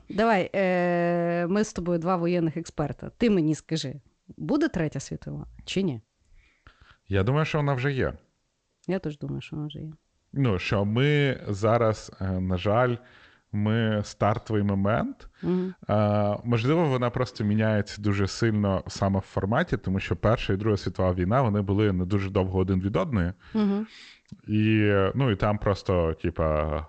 давай е-... ми з тобою два воєнних експерта. Ти мені скажи, буде третя світова чи ні? Я думаю, що вона вже є. Я теж думаю, що вона вже є. Ну, що ми зараз, на жаль, ми стартовий момент. Uh-huh. Можливо, вона просто міняється дуже сильно саме в форматі, тому що Перша і Друга світова війна вони були не дуже довго один від одної uh-huh. і, ну, і там просто типа